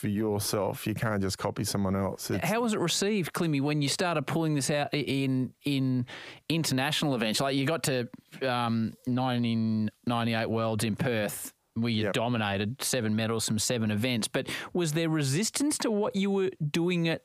yourself you can't just copy someone else it's, how was it received klimmy when you started pulling this out in in international events like you got to um 1998 worlds in perth where you yep. dominated seven medals from seven events but was there resistance to what you were doing at